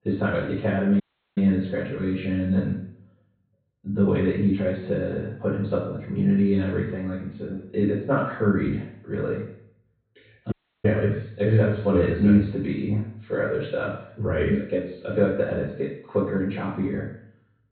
his time at the academy and his graduation and the way that he tries to put himself in the community and everything. Like it's a it, it's not hurried really. Yeah um, it's except it is when it decision. needs to be for other stuff. Right. Because it gets I feel like the edits get quicker and choppier